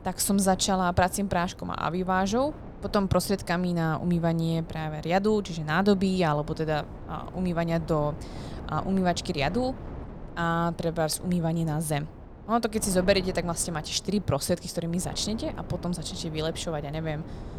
tak som začala pracím práškom a avivážou. Potom prostriedkami na umývanie práve riadu, čiže nádoby, alebo teda umývania do umývačky riadu a treba z umývanie na zem. Ono to keď si zoberiete, tak vlastne máte 4 prostriedky, s ktorými začnete a potom začnete vylepšovať, ja neviem,